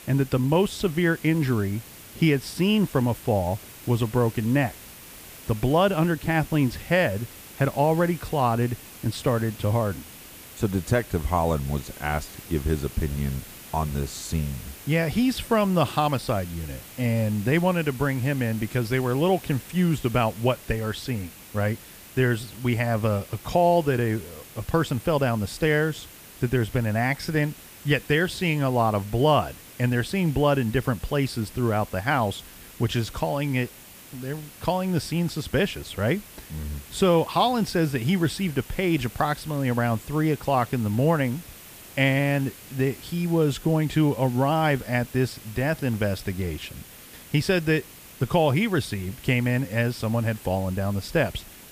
and that the most severe injury he had seen from a fall was a broken neck. The blood under Kathleen's head had already clotted and started to harden. So Detective Holland was asked to give his opinion on this scene. Yeah, he's from the homicide unit, and they wanted to bring him in because they were a little confused about what they are seeing, right? There's we have a, a call that a a person fell down the stairs, that there's been an accident, yet they're seeing a lot of blood. And they're seeing blood in different places throughout the house, which is calling it they're calling the scene suspicious, right? Mm-hmm. So Holland says that he received a page approximately around three o'clock in the morning and that he was going to arrive at this death investigation. He said that the call he received came in as someone had fallen down the steps.